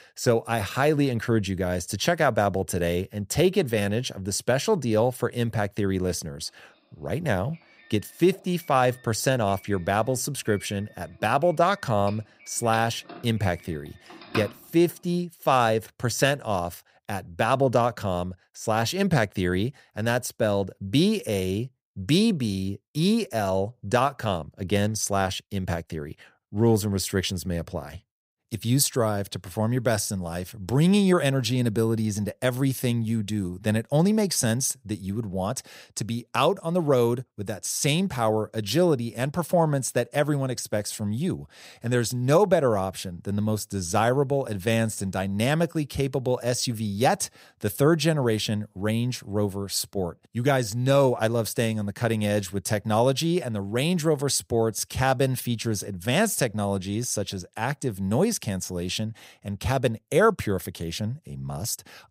So, I highly encourage you guys to check out Babel today and take advantage of the special deal for Impact Theory listeners right now. Get 55% off your Babel subscription at Babbel.com slash impact theory. Get 55% off at Babbel.com slash impact theory. And that's spelled B-A-B-B-E-L dot com. Again, slash impact theory. Rules and restrictions may apply. If you strive to perform your best in life, bringing your energy and abilities into everything you do, then it only makes sense that you would want to be out on the road with that same power, agility, and performance that everyone expects from you. And there's no better option than the most desirable, advanced, and dynamically capable SUV yet the third generation Range Rover Sport. You guys know I love staying on the cutting edge with technology, and the Range Rover Sports cabin features advanced technologies such as active noise. Cancellation and cabin air purification, a must,